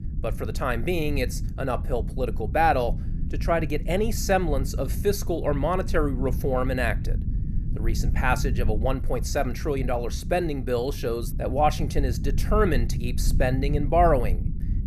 but for the time being, it's an uphill political battle to try to get any semblance of fiscal or monetary reform enacted. The recent passage of a $1.7 trillion spending bill shows that Washington is determined to keep spending and borrowing,